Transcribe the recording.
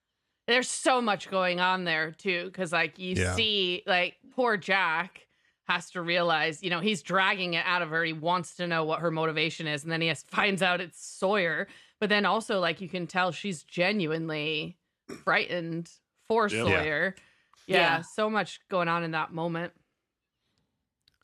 There's so much going on there too, because like you yeah. see, like poor Jack has to realize—you know—he's dragging it out of her. He wants to know what her motivation is, and then he has, finds out it's Sawyer. But then also, like you can tell, she's genuinely frightened for yeah. Sawyer. Yeah, yeah. So much going on in that moment.